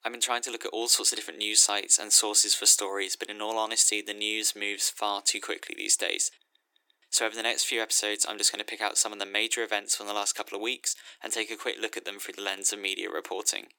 been trying to look at all sorts of different news sites and sources for stories, but in all honesty, the news moves far too quickly these days. So, over the next few episodes, I'm just going to pick out some of the major events from the last couple of weeks and take a quick look at them through the lens of media reporting.